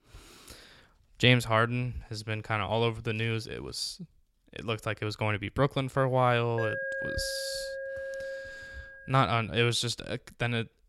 james harden has been kind of all over the news it was it looked like it was going to be brooklyn for a while it was not on un- it was just uh, then it